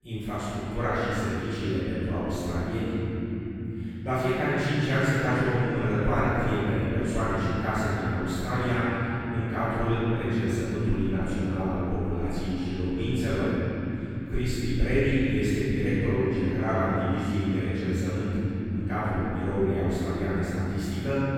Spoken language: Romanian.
infrastructura și serviciile pentru australieni. La fiecare 5 ani se face o numărătoare a fiecarei persoane și case din Australia în cadrul recensământului național al populației și locuințelor. Chris Libreri este directorul general al Diviziei de Recensământ în cadrul Biroului Australian de Statistică,